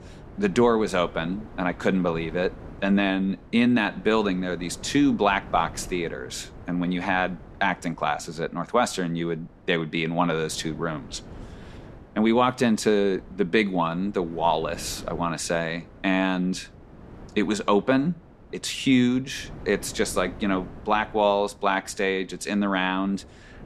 the door was open and i couldn't believe it and then in that building there are these two black box theaters and when you had acting classes at northwestern you would they would be in one of those two rooms and we walked into the big one the wallace i want to say and it was open it's huge it's just like you know black walls black stage it's in the round